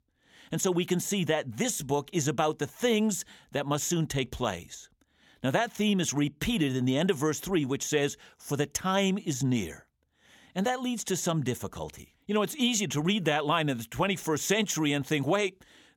And so we can see that this book is about the things that must soon take place. Now, that theme is repeated in the end of verse 3, which says, For the time is near. And that leads to some difficulty. You know, it's easy to read that line in the 21st century and think, wait,